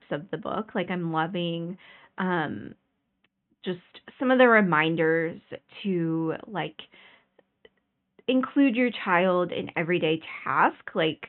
of the book like i'm loving um just some of the reminders to like include your child in everyday task like